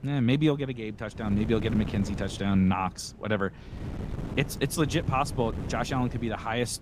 eh, maybe you'll get a Gabe touchdown, maybe you'll get a McKenzie touchdown. Knox, whatever. It's, it's legit possible josh allen could be the highest